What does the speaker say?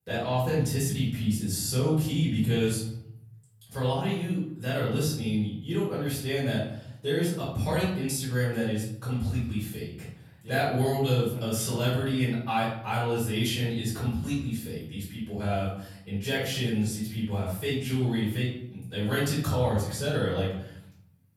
that authenticity piece is so key because for a lot of you that are listening, you don't understand that there is a part of Instagram that is completely fake. That yeah, world of, of celebrity and idolization is completely fake. These people have injections, these people have fake jewelry, fake uh, rented cars, etc. Like,